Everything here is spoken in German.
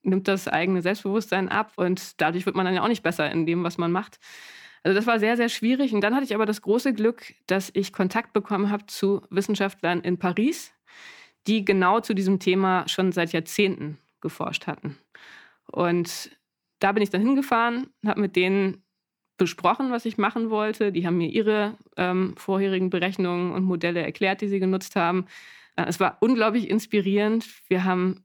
nimmt das eigene Selbstbewusstsein ab und dadurch wird man dann ja auch nicht besser in dem, was man macht. Also das war sehr, sehr schwierig. Und dann hatte ich aber das große Glück, dass ich Kontakt bekommen habe zu Wissenschaftlern in Paris die genau zu diesem Thema schon seit Jahrzehnten geforscht hatten. Und da bin ich dann hingefahren, habe mit denen besprochen, was ich machen wollte. Die haben mir ihre ähm, vorherigen Berechnungen und Modelle erklärt, die sie genutzt haben. Äh, es war unglaublich inspirierend. Wir haben